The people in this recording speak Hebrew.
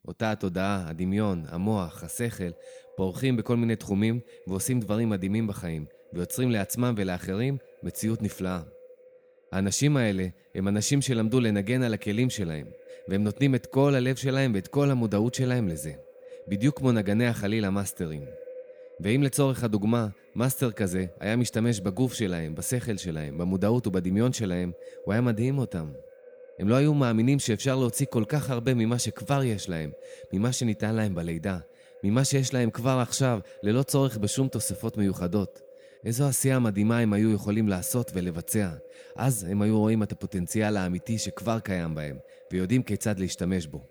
אותה התודעה, הדמיון, המוח, השכל, פורחים בכל מיני תחומים ועושים דברים מדהימים בחיים, ויוצרים לעצמם ולאחרים מציאות נפלאה. האנשים האלה הם אנשים שלמדו לנגן על הכלים שלהם, והם נותנים את כל הלב שלהם ואת כל המודעות שלהם לזה, בדיוק כמו נגני החליל המאסטרים. ואם לצורך הדוגמה, מאסטר כזה היה משתמש בגוף שלהם, בשכל שלהם, במודעות ובדמיון שלהם, הוא היה מדהים אותם. הם לא היו מאמינים שאפשר להוציא כל כך הרבה ממה שכבר יש להם, ממה שניתן להם בלידה, ממה שיש להם כבר עכשיו, ללא צורך בשום תוספות מיוחדות. איזו עשייה מדהימה הם היו יכולים לעשות ולבצע. אז הם היו רואים את הפוטנציאל האמיתי שכבר קיים בהם, ויודעים כיצד להשתמש בו.